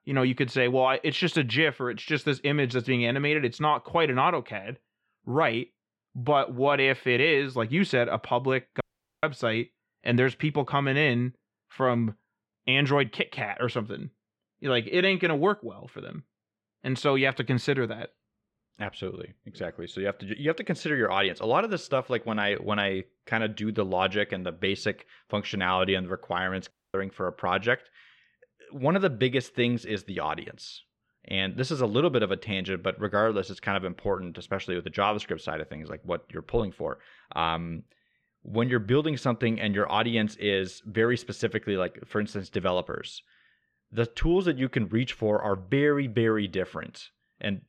you know, you could say, well, I, it's just a gif or it's just this image that's being animated, it's not quite an AutoCAD, right? But what if it is, like you said a public government website and there's people coming in from Android KitKat or something. You're like it ain't going to work well for them. And so you have to consider that. Absolutely. Exactly. So you have to you have to consider your audience. A lot of this stuff like when I when I kind of do the logic and the basic functionality and requirements gathering for a project, one of the biggest things is the audience. And this is a little bit of a tangent, but regardless it's kind of important especially with the javascript side of things like what you're pulling for. Um when you're building something and your audience is very specifically like for instance developers, the tools that you can reach for are very very different and